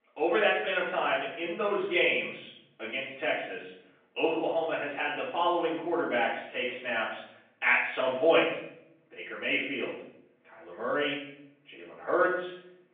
Over that span of time in those games against Texas, Oklahoma has had the following quarterbacks take snaps at some point Baker Mayfield, Kyler Murray. Jalen Hurts,